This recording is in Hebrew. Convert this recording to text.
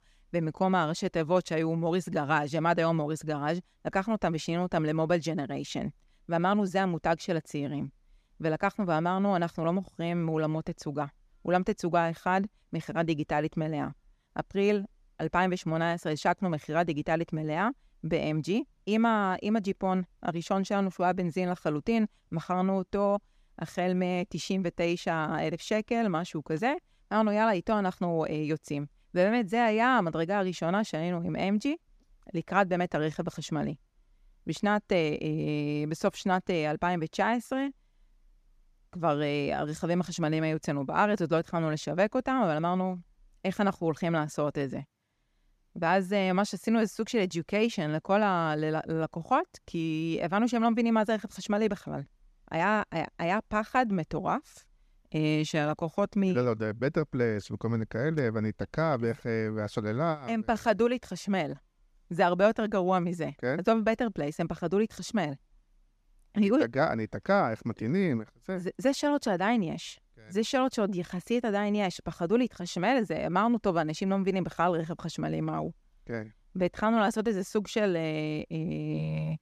במקום הרשת תיבות שהיו מוריס גראז', הם עד היום מוריס גראז', לקחנו אותם ושינינו אותם למוביל mobile ואמרנו זה המותג של הצעירים. ולקחנו ואמרנו, אנחנו לא מוכרים מעולמות תצוגה. אולם תצוגה אחד, מכירה דיגיטלית מלאה. אפריל 2018, השקנו מכירה דיגיטלית מלאה ב-MG, עם, ה, עם הג'יפון הראשון שלנו, שהוא היה בנזין לחלוטין, מכרנו אותו החל מ-99 אלף שקל, משהו כזה, אמרנו יאללה, איתו אנחנו אה, יוצאים. ובאמת, זה היה המדרגה הראשונה שהיינו עם MG, לקראת באמת הרכב החשמלי. בשנת, אה, אה, בסוף שנת אה, 2019, כבר הרכבים החשמליים היו יוצאים בארץ, עוד לא התחלנו לשווק אותם, אבל אמרנו, איך אנחנו הולכים לעשות את זה? ואז ממש עשינו איזה סוג של education לכל הלקוחות, כי הבנו שהם לא מבינים מה זה רכב חשמלי בכלל. היה פחד מטורף של לקוחות מ... לא, לא, זה בטר פלייס וכל מיני כאלה, ואני תקע, והשוללה... הם פחדו להתחשמל. זה הרבה יותר גרוע מזה. עזוב בטר פלייס, הם פחדו להתחשמל. אני אתקע, איך מתאימים, איך זה. זה שאלות שעדיין יש. זה שאלות שעוד יחסית עדיין יש. פחדו להתחשמל, לזה. אמרנו טוב, אנשים לא מבינים בכלל רכב חשמלי מהו. כן. והתחלנו לעשות איזה סוג של